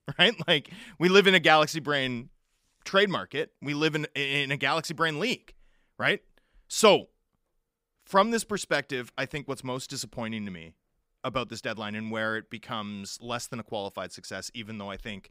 right like we live in a galaxy brain trade market we live in, in a galaxy brain league right so from this perspective i think what's most disappointing to me about this deadline and where it becomes less than a qualified success even though i think